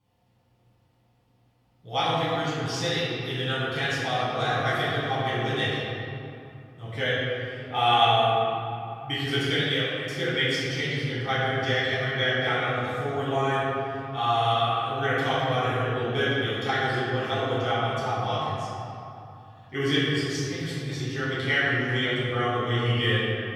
well, I don't think Richmond's sitting in the number 10 spot on the ladder. I think they're probably gonna win that game. Okay. Um because it's gonna, you know, it's gonna make some changes. You're gonna probably bring Jack Henry back down out of the forward line. Uh, we're gonna talk about it here in a little bit. But you know, the Tigers did one hell of a job on Tom Hawkins. It was interesting, to see Jeremy Cameron moving up the ground the way he did.